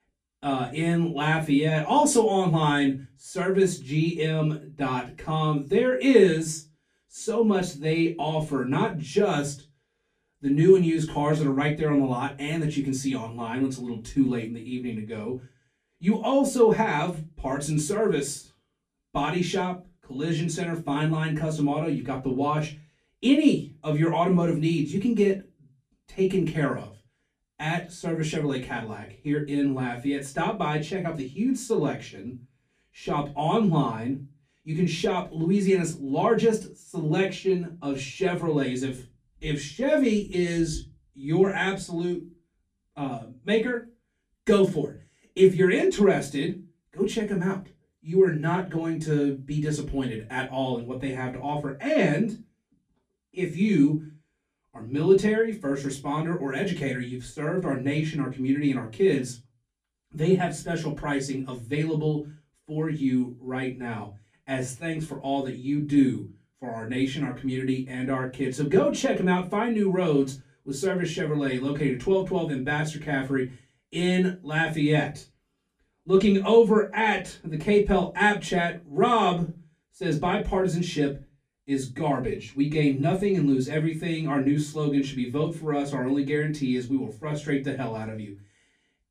uh, in Lafayette. Also online, servicegm.com. There is so much they offer, not just the new and used cars that are right there on the lot and that you can see online when it's a little too late in the evening to go. You also have parts and service, body shop, collision center, fine line, custom auto. You've got the wash. Any of your automotive needs, you can get taken care of. At Service Chevrolet Cadillac here in Lafayette, stop by check out the huge selection. Shop online. You can shop Louisiana's largest selection of Chevrolets. If if Chevy is your absolute uh, maker, go for it. If you're interested, go check them out. You are not going to be disappointed at all in what they have to offer. And if you our military, first responder, or educator, you've served our nation, our community, and our kids. They have special pricing available for you right now. As thanks for all that you do for our nation, our community, and our kids. So go check them out. Find new roads with Service Chevrolet, located at 1212 Ambassador Caffrey in Lafayette. Looking over at the KPEL app chat, Rob says bipartisanship. Is garbage. We gain nothing and lose everything. Our new slogan should be vote for us. Our only guarantee is we will frustrate the hell out of you.